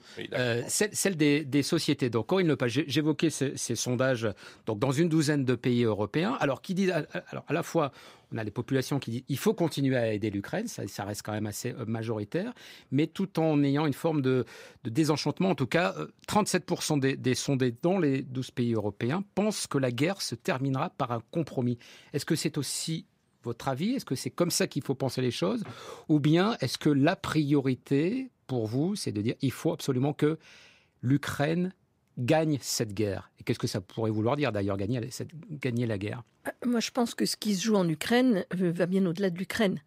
celle, celle des, des sociétés donc, il ne passe, j'évoquais il pas évoqué ces sondages. Donc, dans une douzaine de pays européens. Alors, qui dit, à la fois, on a des populations qui disent, il faut continuer à aider l'Ukraine. Ça, ça reste quand même assez majoritaire, mais tout en ayant une forme de, de désenchantement. En tout cas, 37% des, des sondés dans les 12 pays européens pensent que la guerre se terminera par un compromis. Est-ce que c'est aussi votre avis est-ce que c'est comme ça qu'il faut penser les choses ou bien est-ce que la priorité pour vous c'est de dire il faut absolument que l'ukraine gagne cette guerre et qu'est-ce que ça pourrait vouloir dire d'ailleurs gagner la guerre? moi je pense que ce qui se joue en ukraine va bien au-delà de l'ukraine.